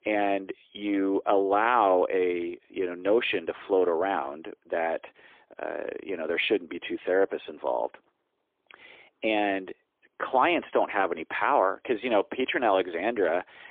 and you allow a you know, notion to float around that uh, you know, there shouldn't be two therapists involved. And clients don't have any power because you know, patron Alexandra, uh,